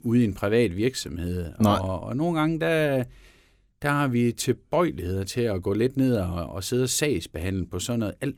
ude i en privat virksomhed. Og, og nogle gange, der... Der har vi til bøjleder til at gå lidt ned og sidde og sagsbehandle på sådan noget